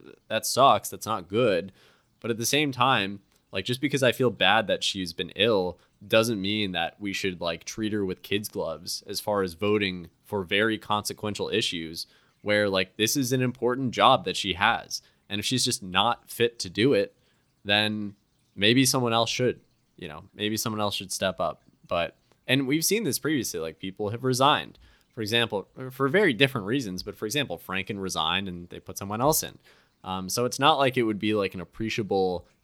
that sucks. That's not good. But at the same time, like, just because I feel bad that she's been ill doesn't mean that we should, like, treat her with kids' gloves as far as voting for very consequential issues where, like, this is an important job that she has. And if she's just not fit to do it, then maybe someone else should, you know, maybe someone else should step up. But, and we've seen this previously, like, people have resigned. For example, for very different reasons, but for example, Franken resigned and they put someone else in. Um, so it's not like it would be like an appreciable